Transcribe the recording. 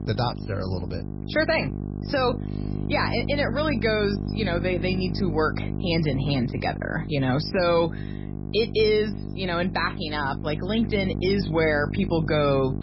the dots there a little bit. Sure thing. So, yeah, and, and it really goes, you know, they they need to work hand in hand together, you know. So it is you know in backing up like linkedin is where people go